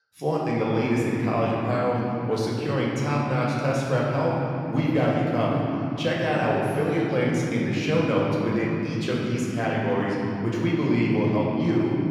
flaunting the latest in college apparel, or securing top notch test prep help, We've got you covered. Check out our affiliate links in the show notes within each of these categories, which we believe will help you,